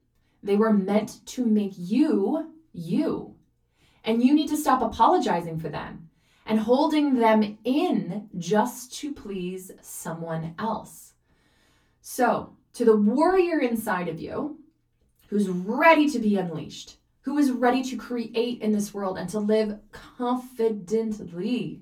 They were meant to make you you. And you need to stop apologizing for them and holding them in just to please someone else. So, to the warrior inside of you who's ready to be unleashed. Who is ready to create in this world and to live confidently?